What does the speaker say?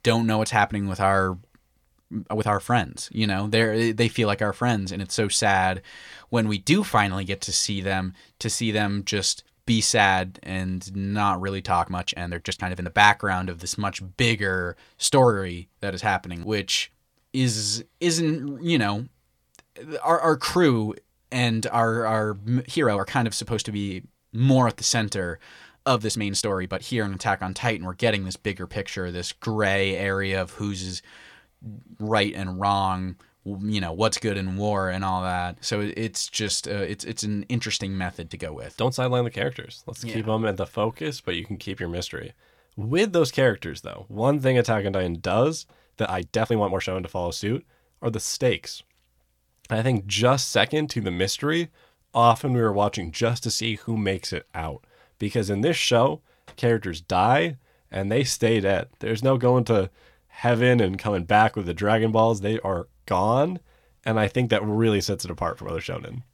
don't know what's happening with our with our friends you know they're they feel like our friends and it's so sad when we do finally get to see them to see them just be sad and not really talk much and they're just kind of in the background of this much bigger story that is happening which is isn't you know our, our crew and our, our hero are kind of supposed to be more at the center of this main story. but here in attack on Titan we're getting this bigger picture, this gray area of who's right and wrong, you know what's good in war and all that. So it's just a, it's, it's an interesting method to go with. Don't sideline the characters. Let's keep yeah. them at the focus, but you can keep your mystery. With those characters though, one thing attack on Titan does that I definitely want more shown to follow suit are the stakes. I think just second to the mystery, often we were watching just to see who makes it out. Because in this show, characters die and they stay dead. There's no going to heaven and coming back with the Dragon Balls. They are gone. And I think that really sets it apart from other shonen.